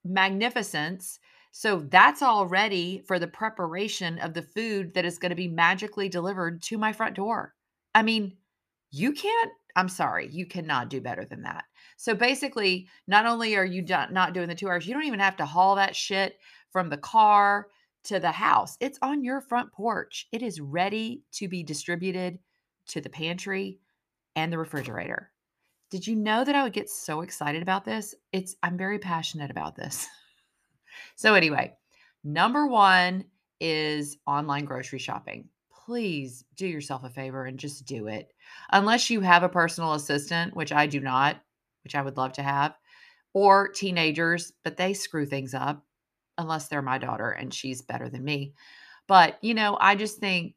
magnificence. So, that's all ready for the preparation of the food that is going to be magically delivered to my front door. I mean, you can't, I'm sorry, you cannot do better than that. So, basically, not only are you done, not doing the two hours, you don't even have to haul that shit from the car to the house. It's on your front porch, it is ready to be distributed to the pantry and the refrigerator. Did you know that I would get so excited about this? It's, I'm very passionate about this. So, anyway, number one is online grocery shopping. Please do yourself a favor and just do it. Unless you have a personal assistant, which I do not, which I would love to have, or teenagers, but they screw things up unless they're my daughter and she's better than me. But, you know, I just think